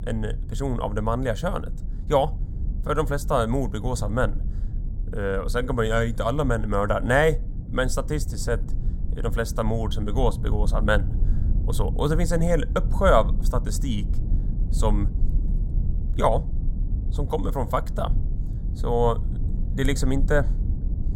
en person av det manliga könet Ja, för de flesta mord begås av män eh, Och sen kan man ju, eh, inte alla män mördar. nej men statistiskt sett är de flesta mord som begås begås av män Och så, och det finns en hel uppsjö av statistik som, ja som kommer från fakta Så Det är liksom inte